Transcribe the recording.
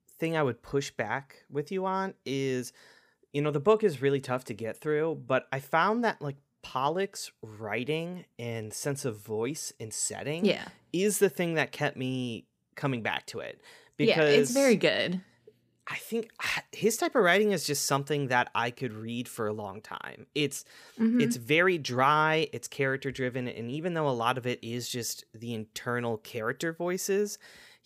thing i would push back with you on is you know the book is really tough to get through but i found that like pollock's writing and sense of voice and setting yeah is the thing that kept me coming back to it because yeah, it's very good I think his type of writing is just something that I could read for a long time. It's mm-hmm. it's very dry. It's character driven, and even though a lot of it is just the internal character voices,